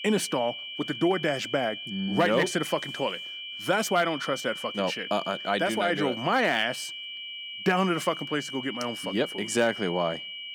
in a stall with the DoorDash bag nope. right next to the fucking toilet. That's why I don't trust that fucking no, shit. Uh, I That's do why not I do drove it. my ass down to the fucking place to go get my own fucking yep, food. Exactly why.